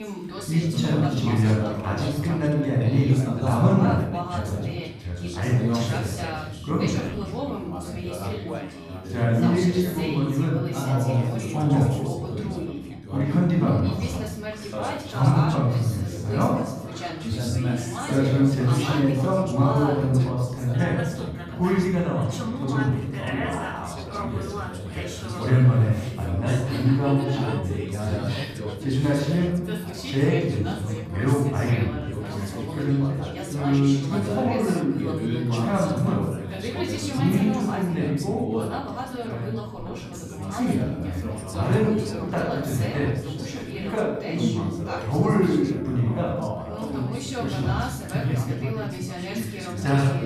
2021년 아직 끝난 게 아니니 남은 날에도 제가 좀 알차게 살아보겠습니다 그럼요 그럼요 자 1170번님은 어, 어머 우리 현디방송 전국방송이었어요? 저 지금 제주 시내에서 공항으로 가는 버스 탔는데골디가 나와서 저도 모르게, 와우! 이랬어요. 오랜만에 만난 반가운 친구 마냥 기쁘네요. 제주 날씨는 제 기분처럼 매우 맑음입니다. 그러셨는데, 그, 지금 서울, 이, 상암동은 눈이 조금 내리고, 어, 그다음에, 어, 흐립니다. 예. 날은 조금 따뜻해졌는데, 그러니까 이 겨울 분위기가 조금 우신나요 자